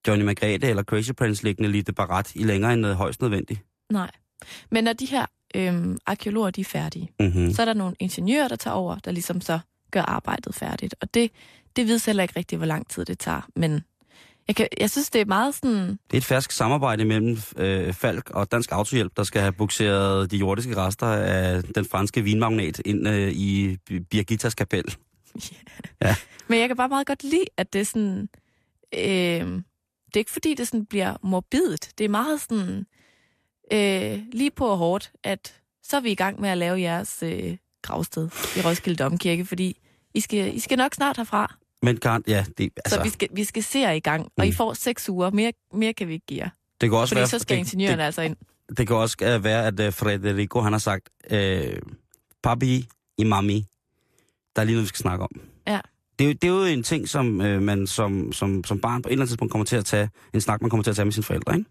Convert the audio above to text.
Johnny Magrete eller Crazy Prince liggende lige det bare ret i længere end noget højst nødvendigt. Nej. Men når de her øh, arkeologer, de er færdige, mm-hmm. så er der nogle ingeniører, der tager over, der ligesom så gør arbejdet færdigt. Og det... Det ved heller ikke rigtigt, hvor lang tid det tager. Men jeg, kan, jeg synes, det er meget sådan... Det er et fersk samarbejde mellem øh, Falk og Dansk Autohjælp, der skal have bukseret de jordiske rester af den franske vinmagnat ind øh, i Birgittas kapel. Ja. Men jeg kan bare meget godt lide, at det er sådan... Øh, det er ikke fordi, det sådan bliver morbidt. Det er meget sådan... Øh, lige på og hårdt, at så er vi i gang med at lave jeres øh, gravsted i Roskilde Domkirke, fordi... I skal, I skal nok snart herfra. Men kan, ja, det, altså. Så vi skal, vi skal se jer i gang, og mm. I får seks uger. Mere, mere kan vi ikke give jer. Det også Fordi være, så skal ingeniøren altså ind. Det kan også være, at Frederik, Frederico han har sagt, øh, i mami, der er lige noget, vi skal snakke om. Ja. Det, det er, jo en ting, som øh, man som, som, som barn på et eller andet tidspunkt kommer til at tage, en snak, man kommer til at tage med sine forældre, ikke?